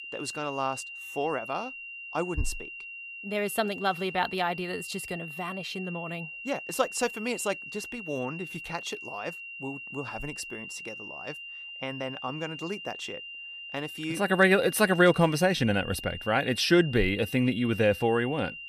that was going to last forever, I wouldn't speak. There is something lovely about the idea that it's just going to vanish in the morning. Yeah, it's like so for me. It's like just be warned if you catch it live, we'll we'll have an experience together live, and then I'm going to delete that shit. And if you It's like a regular it's like a real conversation in that respect, right? It should be a thing that you were there for or you weren't,